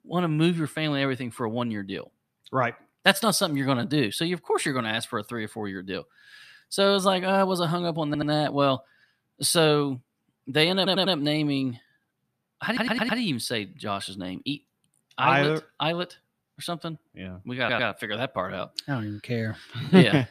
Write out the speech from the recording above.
want to move your family and everything for a one year deal? Right, that's not something you're going to do. So you, of course you're going to ask for a three or four year deal. So it was like, oh, I was not hung up on that? Well, so they end up naming. How do you even say Josh's name? Eat Islet. Islet. Islet. Or Something, yeah, we got to figure that part out. I don't even care, yeah.